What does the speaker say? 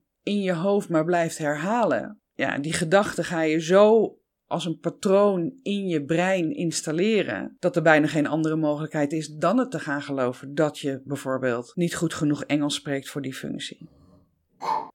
in je hoofd maar blijft herhalen, ja, die gedachte ga je zo als een patroon in je brein installeren dat er bijna geen andere mogelijkheid is dan het te gaan geloven dat je bijvoorbeeld niet goed genoeg Engels spreekt voor die functie.